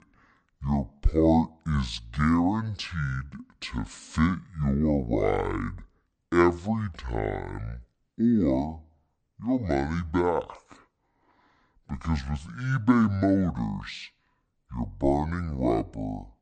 your part is guaranteed to fit your ride every time or your money back. Because with eBay Motors, you're burning rubber,